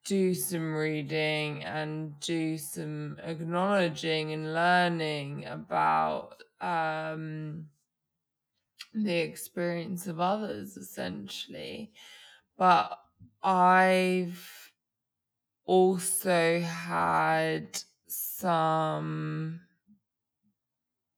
do some reading and do some acknowledging and learning about um the experience of others essentially but I've also had some